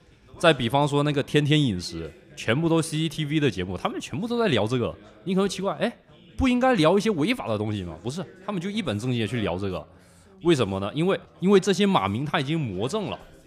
，再比方说那个天天饮食。全部都 CCTV 的节目，他们全部都在聊这个。你可能奇怪，哎，不应该聊一些违法的东西吗？不是，他们就一本正经的去聊这个。为什么呢？因为因为这些马明他已经魔怔了